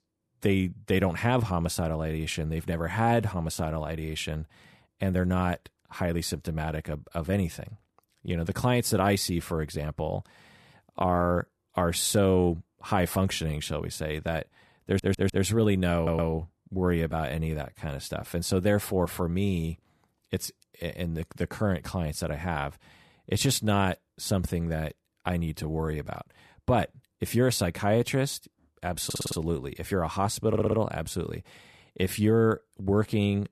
they they don't have homicidal ideation they've never had homicidal ideation and they're not highly symptomatic of, of anything you know the clients that i see for example are are so high functioning shall we say that there's really no worry about any of that kind of stuff and so therefore for me it's in the, the current clients that i have it's just not something that i need to worry about but if you're a psychiatrist absolutely if you're a hospital absolutely if you're working